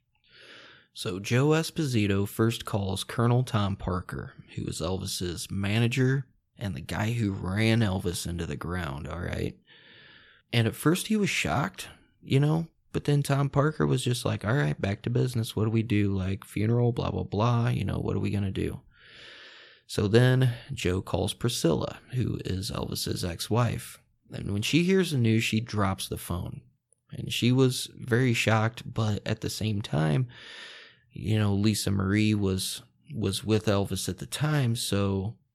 So Joe Esposito first calls Colonel Tom Parker, who was Elvis's manager and the guy who ran Elvis into the ground, all right? And at first he was shocked, you know, but then Tom Parker was just like, all right, back to business. What do we do? Like funeral, blah blah blah, you know, what are we going to do? So then Joe calls Priscilla, who is Elvis's ex-wife. And when she hears the news, she drops the phone. And she was very shocked, but at the same time, you know, Lisa Marie was was with Elvis at the time, so